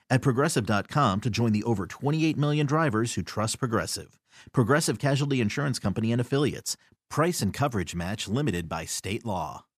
at progressive.com to join the over 28 million drivers who trust Progressive. Progressive Casualty Insurance Company and Affiliates. Price and coverage match limited by state law.